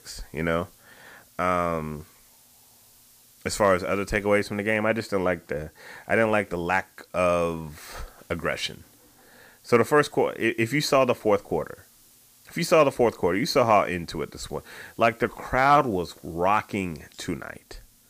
You know. Um, as far as other takeaways from the game, I just didn't like the I didn't like the lack of aggression. So the first quarter. If you saw the fourth quarter if you saw the fourth quarter you saw how into it this was like the crowd was rocking tonight